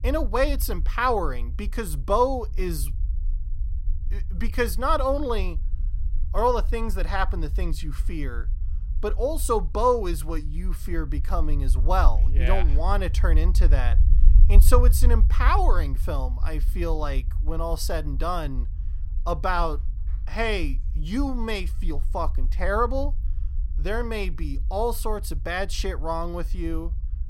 In a way it's empowering because Bo is Because not only are all the things that happen, the things you fear. But also Bo is what you fear becoming as well. Yeah. You don't want to turn into that. And so it's an empowering film, I feel like, when all said and done, about hey, you may feel fucking terrible. There may be all sorts of bad shit wrong with you.